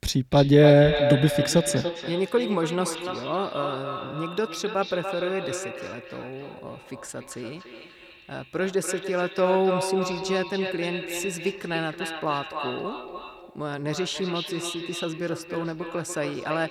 případě doby fixace? Je několik možností. Jo? Někdo třeba preferuje desetiletou fixaci. Proč desetiletou? Musím říct, že ten klient si zvykne na tu splátku. Neřeší moc, jestli ty sazby rostou nebo klesají, ale